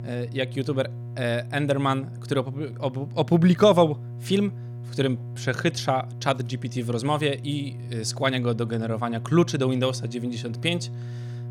y, jak youtuber y, Enderman, który opu- opu- opublikował film, w którym przechytrza czat GPT w rozmowie i y, skłania go do generowania kluczy do Windowsa 95.